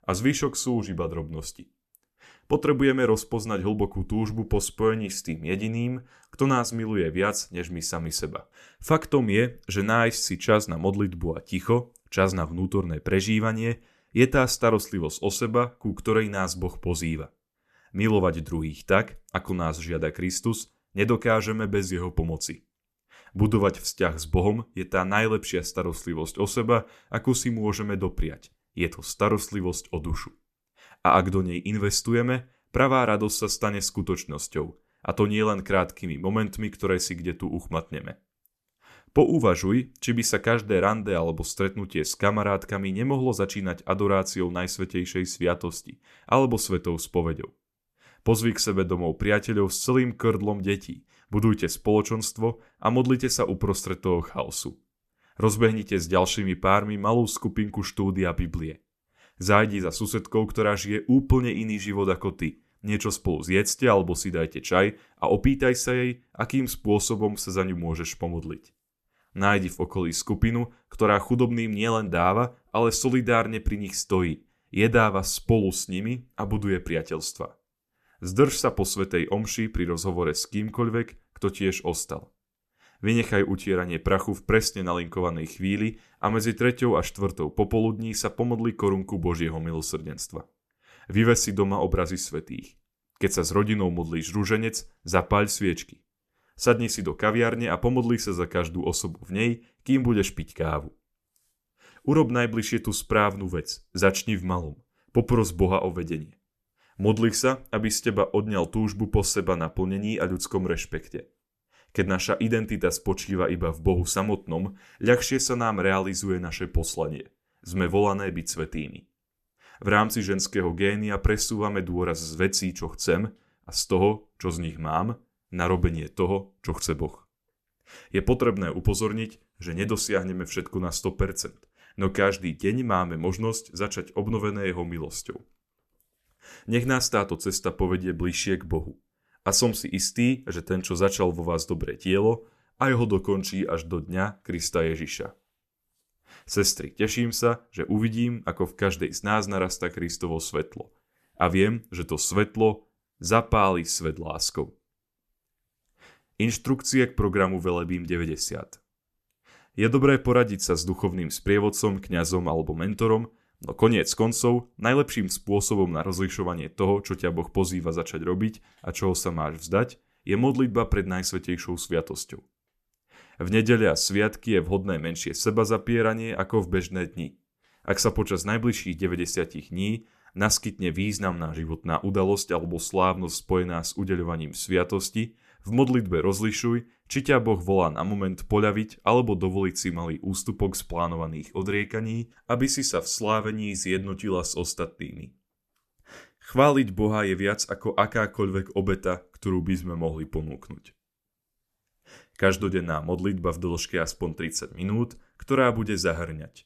A zvyšok sú už iba drobnosti potrebujeme rozpoznať hlbokú túžbu po spojení s tým jediným, kto nás miluje viac než my sami seba. Faktom je, že nájsť si čas na modlitbu a ticho, čas na vnútorné prežívanie, je tá starostlivosť o seba, ku ktorej nás Boh pozýva. Milovať druhých tak, ako nás žiada Kristus, nedokážeme bez jeho pomoci. Budovať vzťah s Bohom je tá najlepšia starostlivosť o seba, ako si môžeme dopriať. Je to starostlivosť o dušu a ak do nej investujeme, pravá radosť sa stane skutočnosťou a to nie len krátkými momentmi, ktoré si kde tu uchmatneme. Pouvažuj, či by sa každé rande alebo stretnutie s kamarátkami nemohlo začínať adoráciou Najsvetejšej Sviatosti alebo Svetou Spovedou. Pozvi k sebe domov priateľov s celým krdlom detí, budujte spoločenstvo a modlite sa uprostred toho chaosu. Rozbehnite s ďalšími pármi malú skupinku štúdia Biblie. Zajdi za susedkou, ktorá žije úplne iný život ako ty: niečo spolu zjedzte alebo si dajte čaj a opýtaj sa jej, akým spôsobom sa za ňu môžeš pomodliť. Najdi v okolí skupinu, ktorá chudobným nielen dáva, ale solidárne pri nich stojí, jedáva spolu s nimi a buduje priateľstva. Zdrž sa po svetej omši pri rozhovore s kýmkoľvek, kto tiež ostal. Vynechaj utieranie prachu v presne nalinkovanej chvíli a medzi 3. a 4. popoludní sa pomodli korunku Božieho milosrdenstva. Vyves si doma obrazy svetých. Keď sa s rodinou modlíš rúženec, zapáľ sviečky. Sadni si do kaviárne a pomodli sa za každú osobu v nej, kým budeš piť kávu. Urob najbližšie tú správnu vec. Začni v malom. Popros Boha o vedenie. Modli sa, aby z teba odňal túžbu po seba na plnení a ľudskom rešpekte. Keď naša identita spočíva iba v Bohu samotnom, ľahšie sa nám realizuje naše poslanie. Sme volané byť svetými. V rámci ženského génia presúvame dôraz z vecí, čo chcem, a z toho, čo z nich mám, na robenie toho, čo chce Boh. Je potrebné upozorniť, že nedosiahneme všetko na 100%, no každý deň máme možnosť začať obnovené jeho milosťou. Nech nás táto cesta povedie bližšie k Bohu. A som si istý, že ten, čo začal vo vás dobre dielo, aj ho dokončí až do dňa Krista Ježiša. Sestri, teším sa, že uvidím, ako v každej z nás narasta Kristovo svetlo. A viem, že to svetlo zapáli svet láskou. Inštrukcie k programu Velebím 90 Je dobré poradiť sa s duchovným sprievodcom, kňazom alebo mentorom, No koniec koncov, najlepším spôsobom na rozlišovanie toho, čo ťa Boh pozýva začať robiť a čoho sa máš vzdať, je modlitba pred najsvetejšou sviatosťou. V nedelia sviatky je vhodné menšie seba zapieranie ako v bežné dni. Ak sa počas najbližších 90 dní naskytne významná životná udalosť alebo slávnosť spojená s udeľovaním sviatosti, v modlitbe rozlišuj, či ťa Boh volá na moment poľaviť alebo dovoliť si malý ústupok z plánovaných odriekaní, aby si sa v slávení zjednotila s ostatnými. Chváliť Boha je viac ako akákoľvek obeta, ktorú by sme mohli ponúknuť. Každodenná modlitba v dĺžke aspoň 30 minút, ktorá bude zahrňať